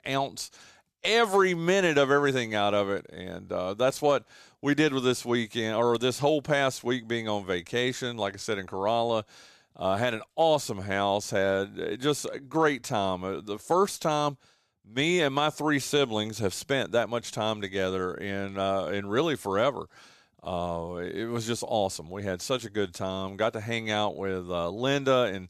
ounce. Every minute of everything out of it, and uh, that's what we did with this weekend or this whole past week being on vacation, like I said, in Kerala. Uh, had an awesome house, had just a great time. Uh, the first time me and my three siblings have spent that much time together in uh, in really forever. Uh, it was just awesome. We had such a good time, got to hang out with uh, Linda and.